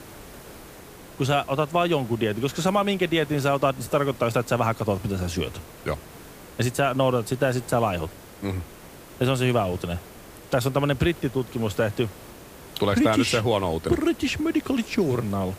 Kun sä otat vaan jonkun dietin. Koska sama, minkä dietin sä otat, niin se tarkoittaa sitä, että sä vähän katsot, mitä sä syöt. Joo. Ja sit sä noudat sitä ja sit sä laihut. Mm-hmm. Ja se on se hyvä uutinen tässä on tämmöinen brittitutkimus tehty. Tuleeko British, tämä nyt se huono uutinen? British Medical Journal.